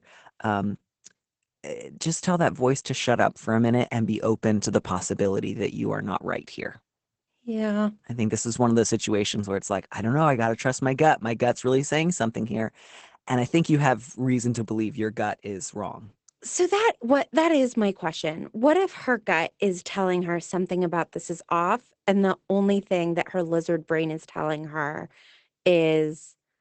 um, just tell that voice to shut up for a minute and be open to the possibility that you are not right here. Yeah. I think this is one of those situations where it's like, I don't know, I got to trust my gut. My gut's really saying something here. And I think you have reason to believe your gut is wrong. So that what that is my question. What if her gut is telling her something about this is off? And the only thing that her lizard brain is telling her is